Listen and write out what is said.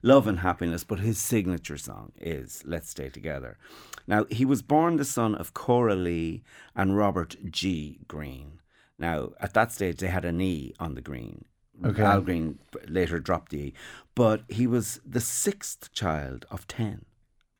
love and happiness but his signature song is let's stay together now he was born the son of cora lee and robert g green now at that stage they had a knee on the green Okay. Al Green later dropped the E. But he was the sixth child of ten